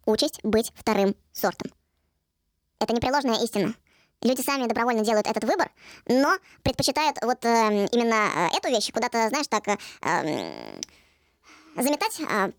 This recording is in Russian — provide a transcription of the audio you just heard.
участь быть вторым сортом. Это непреложная истина. Люди сами добровольно делают этот выбор, но предпочитают вот именно эту вещь. Куда-то, знаешь, так.